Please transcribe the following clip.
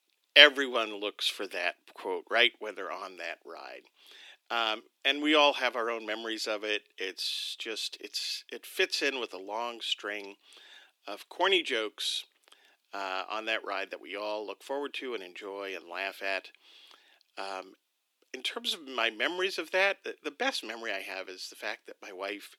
Everyone looks for that quote, right? When they're on that ride. Um, and we all have our own memories of it. It's just it's it fits in with a long string of corny jokes uh, on that ride that we all look forward to and enjoy and laugh at. Um, in terms of my memories of that, the best memory I have is the fact that my wife